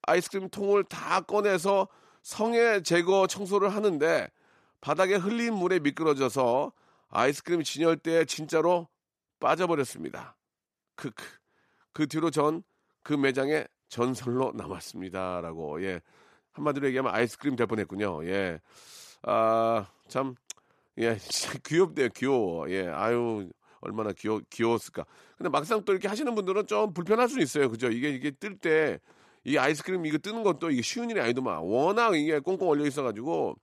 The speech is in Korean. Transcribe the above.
아이스크림 통을 다 꺼내서 성에 제거 청소를 하는데 바닥에 흘린 물에 미끄러져서 아이스크림 진열대에 진짜로 빠져버렸습니다. 크크. 그, 그, 그 뒤로 전그 매장의 전설로 남았습니다라고. 예 한마디로 얘기하면 아이스크림 될 뻔했군요. 예. 아, 참, 예, 참 귀엽대요, 귀여워. 예, 아유, 얼마나 귀여, 귀여웠을까. 근데 막상 또 이렇게 하시는 분들은 좀 불편할 수 있어요. 그죠? 이게, 이게 뜰 때, 이 아이스크림 이거 뜨는 것도 이게 쉬운 일이 아니더만. 워낙 이게 꽁꽁 얼려 있어가지고,